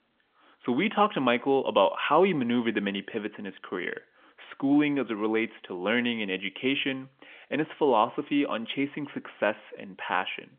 so we talked to michael about how he maneuvered the many pivots in his career schooling as it relates to learning and education and his philosophy on chasing success and passion